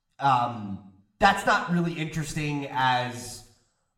um that's not really interesting as